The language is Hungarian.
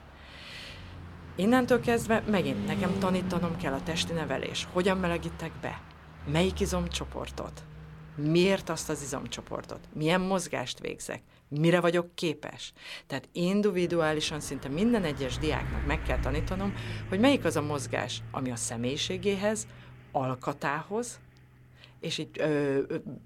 Innentől kezdve megint nekem tanítanom kell a testi nevelés. Hogyan melegítek be? Melyik izom csoportot? Miért azt az izomcsoportot, milyen mozgást végzek, mire vagyok képes? Tehát individuálisan, szinte minden egyes diáknak meg kell tanítanom, hogy melyik az a mozgás, ami a személyiségéhez, alkatához, és így ö,